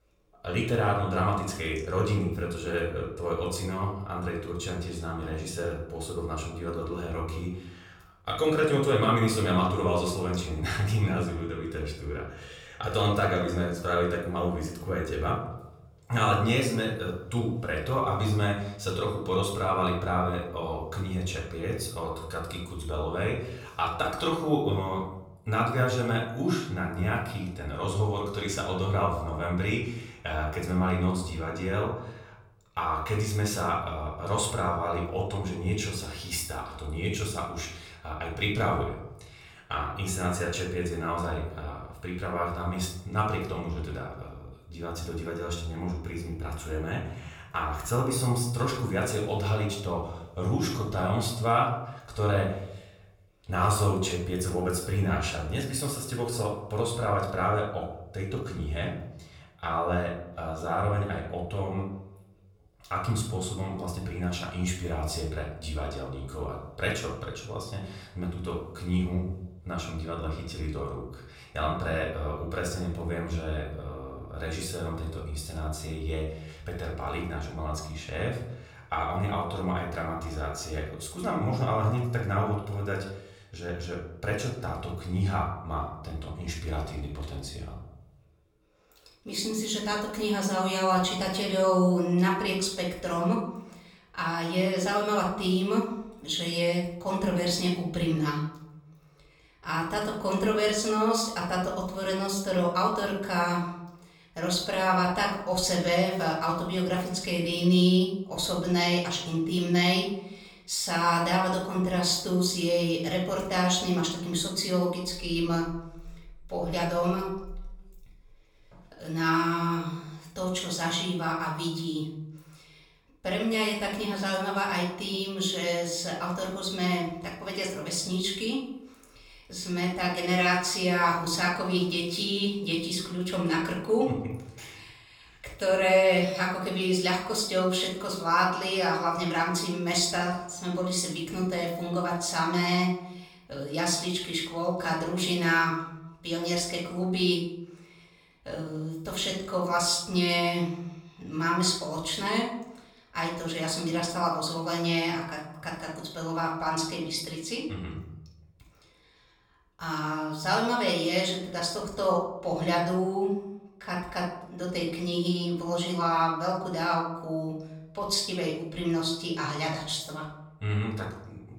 literárno-dramatickej rodiny, pretože tvoj ocino Andrej Turčan, tiež známy režisér, pôsobil v našom divadle dlhé roky. A konkrétne u tvojej maminy som ja maturoval zo Slovenčiny na gymnáziu Ľudovita Štúra. A to len tak, aby sme spravili takú malú vizitku aj teba. Ale dnes sme tu preto, aby sme sa trochu porozprávali práve o knihe Čepiec od Katky Kucbelovej a tak trochu nadviažeme už na nejaký ten rozhovor, ktorý sa odohral v novembri, keď sme mali noc divadiel a kedy sme sa rozprávali o tom, že niečo sa chystá a to niečo sa už aj pripravuje. A inscenácia Čepiec je naozaj v prípravách, napriek tomu, že teda diváci do divadiel ešte nemôžu prísť, my pracujeme. A chcel by som trošku viacej odhaliť to rúško tajomstva, ktoré názov Čepiec vôbec prináša. Dnes by som sa s tebou chcel porozprávať práve o tejto knihe, ale zároveň aj o tom, akým spôsobom vlastne prináša inšpirácie pre divadelníkov a prečo, prečo vlastne sme túto knihu v našom divadle chytili do rúk. Ja len pre upresnenie poviem, že režisérom tejto inscenácie je Peter Palík, náš umelecký šéf a on je autorom aj dramatizácie. Skús nám možno ale hneď tak na úvod povedať, že, že prečo táto kniha má tento inšpiratívny potenciál? Myslím si, že táto kniha zaujala čitateľov napriek spektrom a je zaujímavá tým, že je kontroverzne úprimná. A táto kontroverznosť a táto otvorenosť, ktorou autorka rozpráva tak o sebe v autobiografickej línii, osobnej až intimnej, sa dáva do kontrastu s jej reportážným až takým sociologickým pohľadom na to, čo zažíva a vidí. Pre mňa je tá kniha zaujímavá aj tým, že s autorkou sme, tak povedia, z rovesničky, sme tá generácia husákových detí, detí s kľúčom na krku, ktoré ako keby s ľahkosťou všetko zvládli a hlavne v rámci mesta sme boli zvyknuté fungovať samé. Jasličky, škôlka, družina, pionierské kluby. To všetko vlastne máme spoločné. Aj to, že ja som vyrastala vo zvolenie a Katka Kucbelová v Banskej Bystrici. Uh-huh. A zaujímavé je, že teda z tohto pohľadu Katka do tej knihy vložila veľkú dávku poctivej úprimnosti a hľadačstva. Mm-hmm, tak